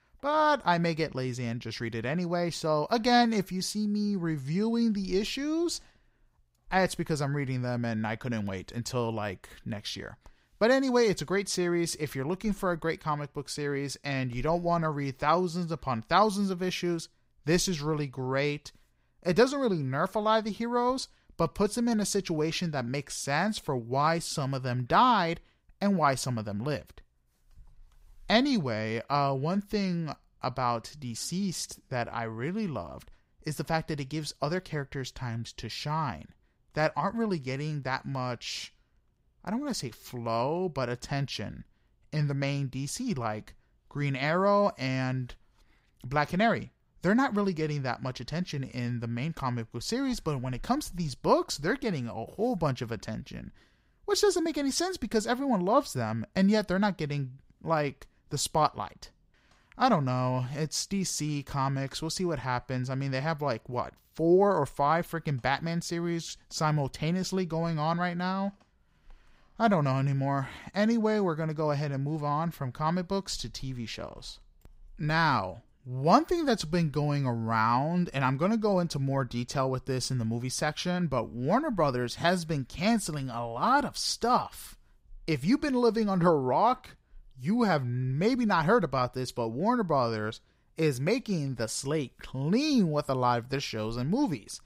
But I may get lazy and just read it anyway. So, again, if you see me reviewing the issues, it's because I'm reading them and I couldn't wait until like next year. But anyway, it's a great series. If you're looking for a great comic book series and you don't want to read thousands upon thousands of issues, this is really great. It doesn't really nerf a lot of the heroes, but puts them in a situation that makes sense for why some of them died and why some of them lived. Anyway, uh, one thing about Deceased that I really loved is the fact that it gives other characters time to shine. That aren't really getting that much, I don't wanna say flow, but attention in the main DC, like Green Arrow and Black Canary. They're not really getting that much attention in the main comic book series, but when it comes to these books, they're getting a whole bunch of attention, which doesn't make any sense because everyone loves them, and yet they're not getting, like, the spotlight. I don't know, it's DC comics, we'll see what happens. I mean, they have, like, what? Four or five freaking Batman series simultaneously going on right now. I don't know anymore. Anyway, we're gonna go ahead and move on from comic books to TV shows. Now, one thing that's been going around, and I'm gonna go into more detail with this in the movie section, but Warner Brothers has been canceling a lot of stuff. If you've been living under a rock, you have maybe not heard about this, but Warner Brothers is making the slate clean with a lot of the shows and movies